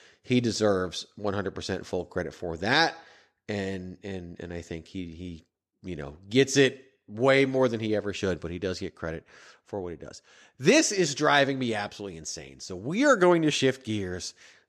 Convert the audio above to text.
he deserves 100% full credit for that and and and I think he he, you know, gets it way more than he ever should, but he does get credit for what he does. This is driving me absolutely insane. So, we are going to shift gears